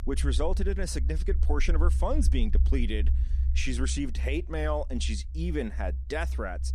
which resulted in a significant portion of her funds being depleted. She's received hate mail, and she's even had death threats."